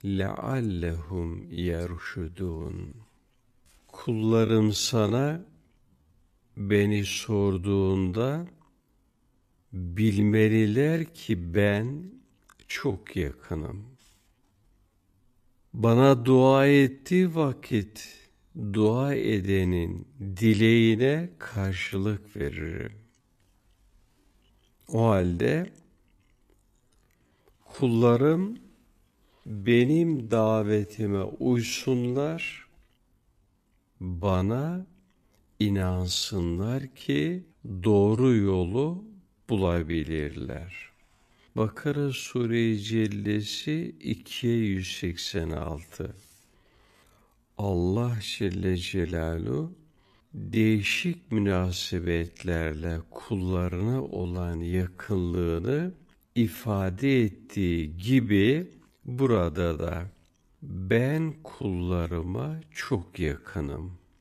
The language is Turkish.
leallehum yerşedûn. Kullarım sana beni sorduğunda bilmeliler ki ben çok yakınım. Bana dua ettiği vakit dua edenin dileğine karşılık veririm. O halde Kullarım benim davetime uysunlar, bana inansınlar ki doğru yolu bulabilirler. Bakara Suresi Cellesi 2'ye 186 Allah Celle Celaluhu değişik münasebetlerle kullarına olan yakınlığını ifade ettiği gibi burada da ben kullarıma çok yakınım